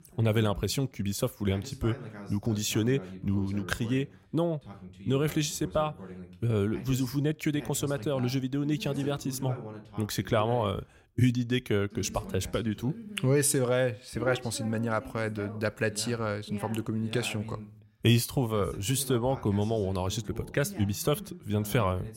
on avait l'impression qu'Ubisoft voulait un petit peu nous conditionner, nous nous crier, non, ne réfléchissez pas, euh, vous, vous n'êtes que des consommateurs, le jeu vidéo n'est qu'un divertissement. Donc c'est clairement euh, une idée que, que je partage pas du tout. Oui, c'est vrai, c'est vrai, je pensais une manière après de, d'aplatir, c'est une forme de communication. Quoi. Et il se trouve justement qu'au moment où on enregistre le podcast, Ubisoft vient de faire un,